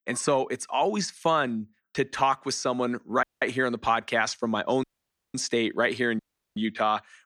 And so it's always fun to talk with someone right here on the podcast from my own state, right here in Utah.